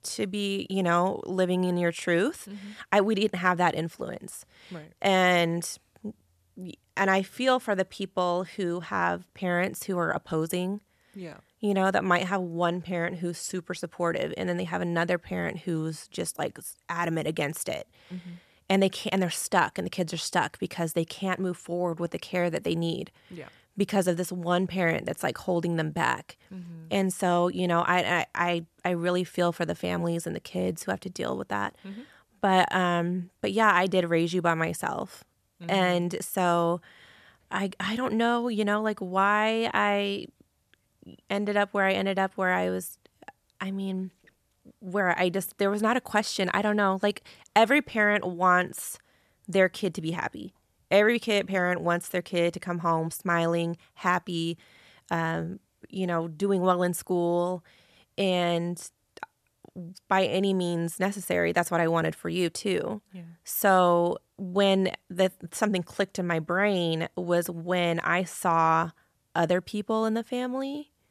to be, you know, living in your truth. Mm-hmm. I we didn't have that influence. Right. And. And I feel for the people who have parents who are opposing. Yeah. You know that might have one parent who's super supportive, and then they have another parent who's just like adamant against it. Mm-hmm. And they can't. And they're stuck, and the kids are stuck because they can't move forward with the care that they need. Yeah. Because of this one parent that's like holding them back. Mm-hmm. And so you know, I, I I I really feel for the families and the kids who have to deal with that. Mm-hmm. But um, but yeah, I did raise you by myself. Mm-hmm. And so, I I don't know, you know, like why I ended up where I ended up, where I was, I mean, where I just there was not a question. I don't know. Like every parent wants their kid to be happy. Every kid parent wants their kid to come home smiling, happy, um, you know, doing well in school, and by any means necessary. That's what I wanted for you too. Yeah. So when the something clicked in my brain was when I saw other people in the family